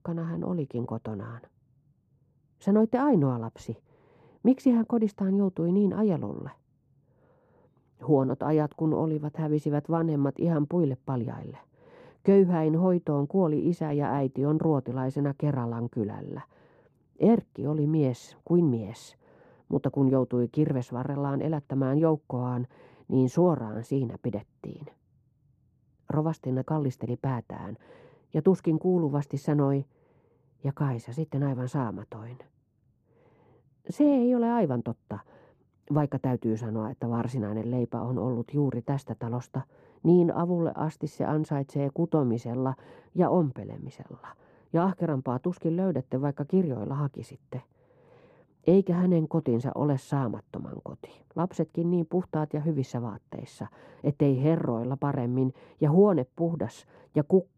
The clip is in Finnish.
hän olikin kotonaan. Sanoitte ainoa lapsi. Miksi hän kodistaan joutui niin ajalulle? Huonot ajat kun olivat hävisivät vanhemmat ihan puille paljaille. Köyhäin hoitoon kuoli isä ja äiti on ruotilaisena Keralan kylällä. Erkki oli mies kuin mies, mutta kun joutui kirvesvarrellaan elättämään joukkoaan, niin suoraan siinä pidettiin. Rovastinna kallisteli päätään ja tuskin kuuluvasti sanoi: Ja kaisa sitten aivan saamatoin. Se ei ole aivan totta, vaikka täytyy sanoa, että varsinainen leipä on ollut juuri tästä talosta, niin avulle asti se ansaitsee kutomisella ja ompelemisella. Ja ahkerampaa tuskin löydätte, vaikka kirjoilla hakisitte. Eikä hänen kotinsa ole saamattoman koti? Lapsetkin niin puhtaat ja hyvissä vaatteissa, ettei herroilla paremmin, ja huone puhdas, ja